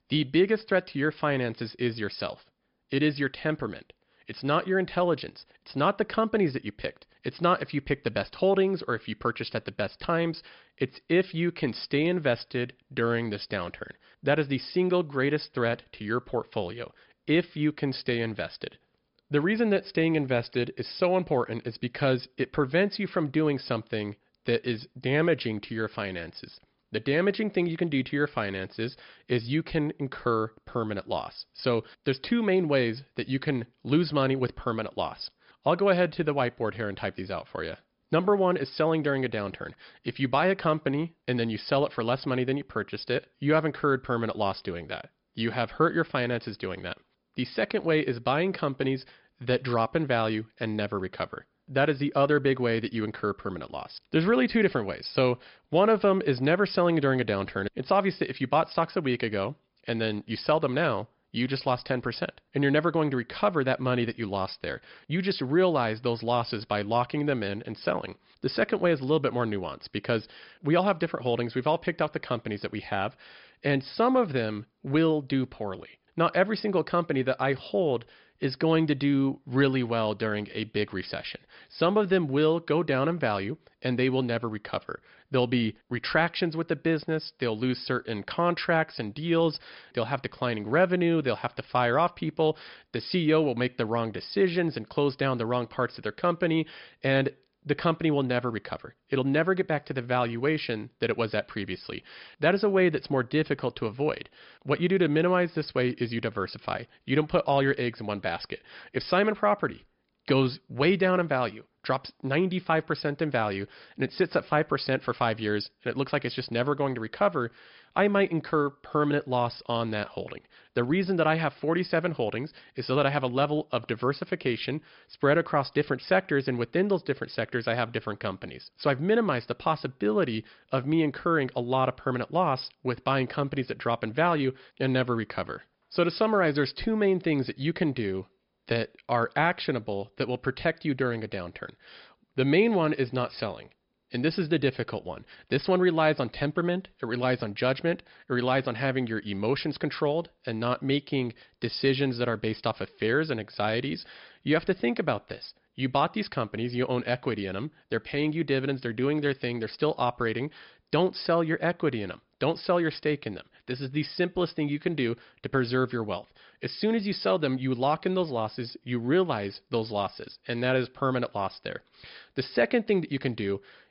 The biggest threat to your finances is yourself. It is your temperament. It's not your intelligence. It's not the companies that you picked. It's not if you picked the best holdings or if you purchased at the best times. It's if you can stay invested during this downturn. That is the single greatest threat to your portfolio if you can stay invested. The reason that staying invested is so important is because it prevents you from doing something that is damaging to your finances. The damaging thing you can do to your finances is you can incur permanent loss. So, there's two main ways that you can lose money with permanent loss. I'll go ahead to the whiteboard here and type these out for you. Number one is selling during a downturn. If you buy a company and then you sell it for less money than you purchased it, you have incurred permanent loss doing that. You have hurt your finances doing that. The second way is buying companies that drop in value and never recover. That is the other big way that you incur permanent loss. There's really two different ways. So, one of them is never selling during a downturn. It's obvious that if you bought stocks a week ago and then you sell them now, you just lost 10% and you're never going to recover that money that you lost there. You just realize those losses by locking them in and selling. The second way is a little bit more nuanced because we all have different holdings. We've all picked out the companies that we have, and some of them will do poorly. Not every single company that I hold. Is going to do really well during a big recession. Some of them will go down in value and they will never recover. There'll be retractions with the business. They'll lose certain contracts and deals. They'll have declining revenue. They'll have to fire off people. The CEO will make the wrong decisions and close down the wrong parts of their company. And the company will never recover. It'll never get back to the valuation that it was at previously. That is a way that's more difficult to avoid. What you do to minimize this way is you diversify. You don't put all your eggs in one basket. If Simon Property, Goes way down in value, drops 95% in value, and it sits at 5% for five years, and it looks like it's just never going to recover. I might incur permanent loss on that holding. The reason that I have 47 holdings is so that I have a level of diversification spread across different sectors, and within those different sectors, I have different companies. So I've minimized the possibility of me incurring a lot of permanent loss with buying companies that drop in value and never recover. So to summarize, there's two main things that you can do. That are actionable that will protect you during a downturn. The main one is not selling. And this is the difficult one. This one relies on temperament, it relies on judgment, it relies on having your emotions controlled and not making decisions that are based off of affairs and anxieties. You have to think about this. You bought these companies, you own equity in them, they're paying you dividends, they're doing their thing, they're still operating. Don't sell your equity in them, don't sell your stake in them. This is the simplest thing you can do to preserve your wealth. As soon as you sell them, you lock in those losses, you realize those losses, and that is permanent loss there. The second thing that you can do